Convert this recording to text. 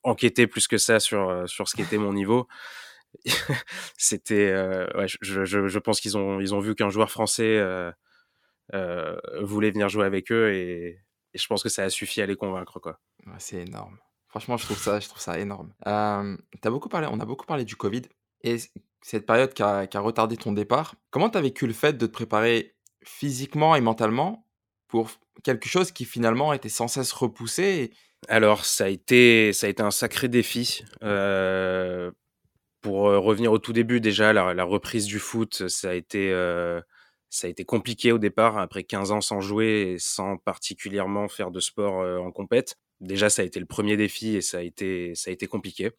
enquêter plus que ça sur, sur ce qui était mon niveau c'était euh, ouais, je, je, je pense qu'ils ont, ils ont vu qu'un joueur français euh, euh, voulait venir jouer avec eux et, et je pense que ça a suffi à les convaincre quoi ouais, c'est énorme franchement je trouve ça, je trouve ça énorme euh, t'as beaucoup parlé on a beaucoup parlé du covid et cette période qui a, qui a retardé ton départ comment as vécu le fait de te préparer physiquement et mentalement pour quelque chose qui finalement était sans cesse repoussé et... Alors ça a, été, ça a été un sacré défi, euh, pour revenir au tout début déjà, la, la reprise du foot ça a, été, euh, ça a été compliqué au départ, après 15 ans sans jouer et sans particulièrement faire de sport euh, en compète, déjà ça a été le premier défi et ça a été, ça a été compliqué.